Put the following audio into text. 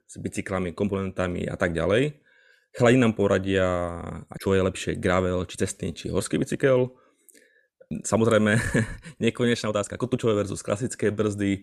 s bicyklami, komponentami a tak ďalej. Chladi nám poradia, čo je lepšie, gravel, či cestný, či horský bicykel samozrejme, nekonečná otázka. Kotúčové versus klasické brzdy,